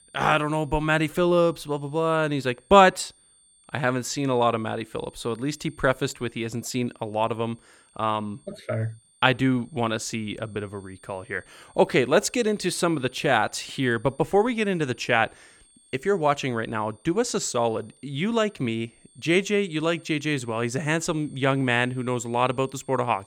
I don't know about Maddie Phillips. Blah blah blah. And he's like, but I haven't seen a lot of Maddie Phillips. So at least he prefaced with he hasn't seen a lot of them. Um, That's fair. I do want to see a bit of a recall here. Okay, let's get into some of the chats here, but before we get into the chat, if you're watching right now, do us a solid. You like me? JJ, you like JJ as well. He's a handsome young man who knows a lot about the sport of